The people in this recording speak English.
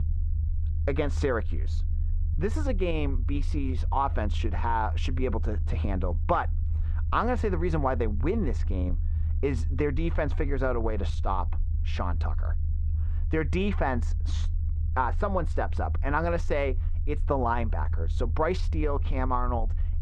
against Syracuse. This is a game BC's offense should have should be able to, to handle. But I'm going to say the reason why they win this game is their defense figures out a way to stop Sean Tucker. Their defense, uh, someone steps up, and I'm going to say it's the linebackers. So Bryce Steele, Cam Arnold,